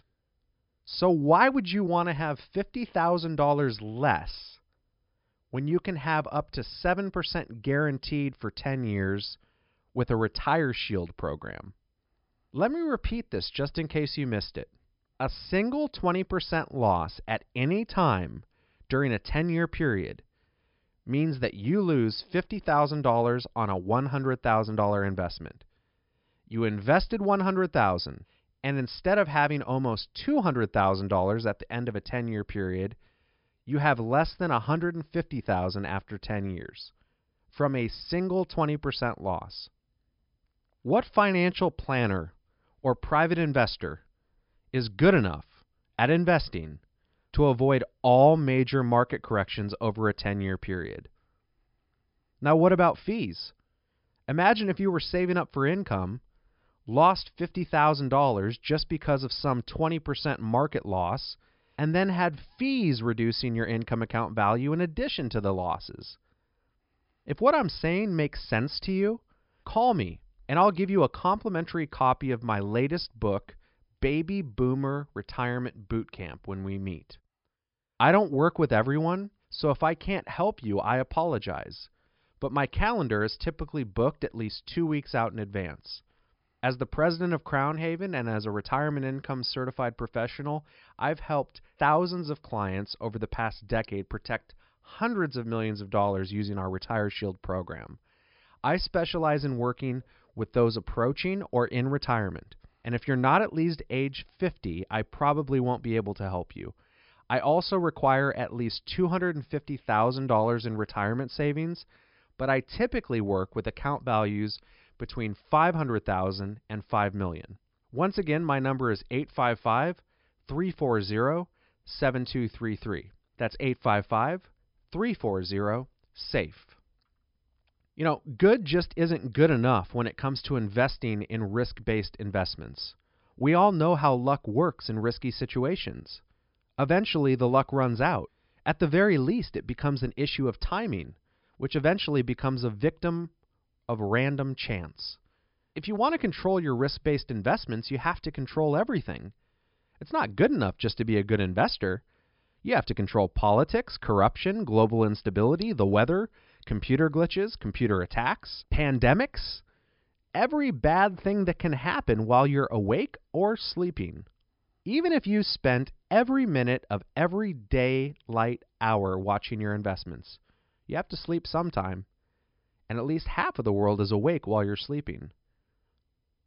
So, why would you want to have $50,000 less when you can have up to 7% guaranteed for 10 years with a Retire Shield program? Let me repeat this just in case you missed it. A single 20% loss at any time during a 10 year period means that you lose $50,000 on a $100,000 investment. You invested $100,000 and instead of having almost $200,000 at the end of a 10-year period you have less than 150,000 after 10 years from a single 20% loss what financial planner or private investor is good enough at investing to avoid all major market corrections over a 10-year period now what about fees imagine if you were saving up for income lost $50,000 just because of some 20% market loss and then had fees reducing your income account value in addition to the losses. If what I'm saying makes sense to you, call me and I'll give you a complimentary copy of my latest book Baby Boomer Retirement Bootcamp when we meet. I don't work with everyone, so if I can't help you, I apologize, but my calendar is typically booked at least 2 weeks out in advance. As the president of Crown Haven and as a retirement income certified professional, I've helped thousands of clients over the past decade protect hundreds of millions of dollars using our Retire Shield program. I specialize in working with those approaching or in retirement. And if you're not at least age 50, I probably won't be able to help you. I also require at least $250,000 in retirement savings, but I typically work with account values. Between 500,000 and 5 million. Once again, my number is 855 340 7233. That's 855 340, safe. You know, good just isn't good enough when it comes to investing in risk based investments. We all know how luck works in risky situations. Eventually, the luck runs out. At the very least, it becomes an issue of timing, which eventually becomes a victim. Of random chance. If you want to control your risk based investments, you have to control everything. It's not good enough just to be a good investor. You have to control politics, corruption, global instability, the weather, computer glitches, computer attacks, pandemics, every bad thing that can happen while you're awake or sleeping. Even if you spent every minute of every daylight hour watching your investments, you have to sleep sometime. And at least half of the world is awake while you're sleeping.